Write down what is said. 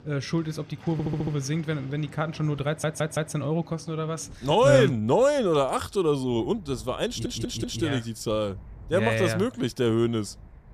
schuld ist, ob die Kurve sinkt, wenn, wenn die Karten schon nur 13 Euro kosten oder was? Neun, ähm, neun oder acht oder so. Und das war einstellig ja. die Zahl. Der ja, macht das ja. möglich, der Hoeneß.